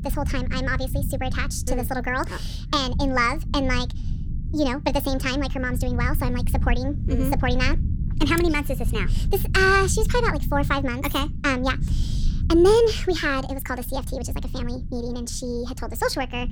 this whole time i'm obviously super attached to mm. this little girl oh. and in love and like you know but at the same time like her mom's doing well so i'm like supporting mm-hmm. supporting that and how many months is this now this uh she was probably about like 4 or 5 months okay um yeah and then we had it was called a cft which is like a family meeting and she had told the social worker